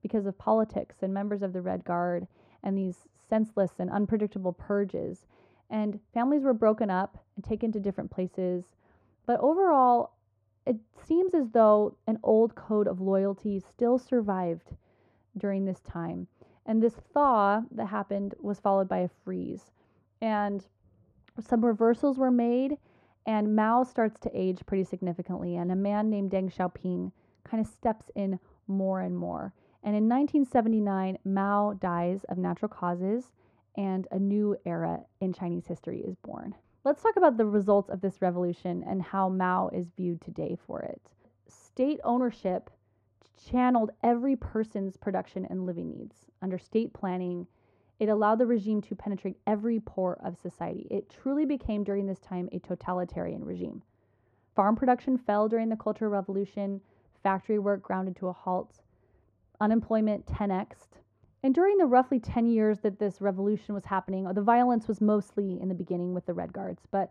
because of politics and members of the Red Guard and these senseless and unpredictable purges. And families were broken up and taken to different places. But overall, it seems as though an old code of loyalty still survived during this time. And this thaw that happened was followed by a freeze. And some reversals were made, and Mao starts to age pretty significantly. And a man named Deng Xiaoping kind of steps in more and more. And in 1979, Mao dies of natural causes. And a new era in Chinese history is born. Let's talk about the results of this revolution and how Mao is viewed today for it. State ownership channeled every person's production and living needs. Under state planning, it allowed the regime to penetrate every pore of society. It truly became during this time a totalitarian regime. Farm production fell during the Cultural Revolution, factory work grounded to a halt, unemployment 10x. And during the roughly 10 years that this revolution was happening, the violence was mostly in the beginning with the Red Guards, but